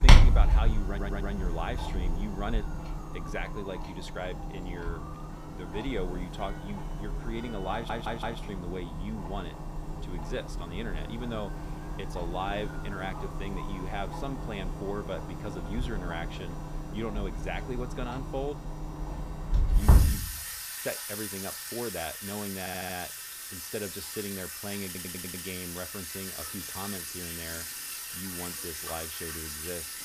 about how you run your live stream you run it exactly like you described in your the video where you talk you you're creating a live stream the way you want it to exist on the internet even though it's a live interactive thing that you have some plan for but because of user interaction you don't know exactly what's going to unfold you you set everything up for that knowing that Instead of just sitting there playing a game, referencing a few comments here and there, you want this live show to exist